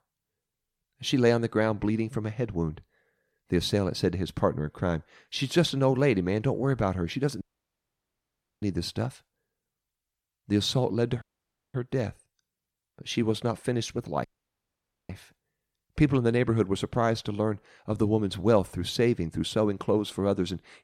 She lay on the ground bleeding from a head wound. The assailant said to his partner in crime, She's just an old lady, man. Don't worry about her. She doesn't need this stuff. The assault led to her death. But she was not finished with life. People in the neighborhood were surprised to learn of the woman's wealth through saving, through sewing clothes for others, and